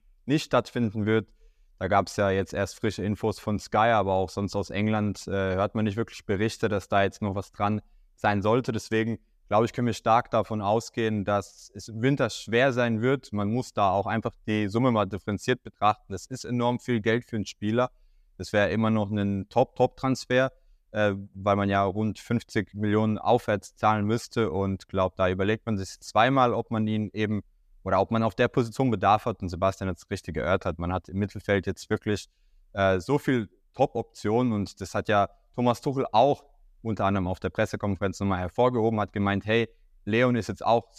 nicht stattfinden wird da gab es ja jetzt erst frische Infos von Sky aber auch sonst aus England äh, hört man nicht wirklich Berichte dass da jetzt noch was dran ist. Sein sollte. Deswegen glaube ich, können wir stark davon ausgehen, dass es im Winter schwer sein wird. Man muss da auch einfach die Summe mal differenziert betrachten. Das ist enorm viel Geld für einen Spieler. Das wäre immer noch ein Top-Top-Transfer, äh, weil man ja rund 50 Millionen aufwärts zahlen müsste. Und glaube, da überlegt man sich zweimal, ob man ihn eben oder ob man auf der Position Bedarf hat. Und Sebastian hat es richtig geirrt hat. Man hat im Mittelfeld jetzt wirklich äh, so viel Top-Optionen. Und das hat ja Thomas Tuchel auch unter anderem auf der Pressekonferenz nochmal hervorgehoben, hat gemeint, hey, Leon ist jetzt auch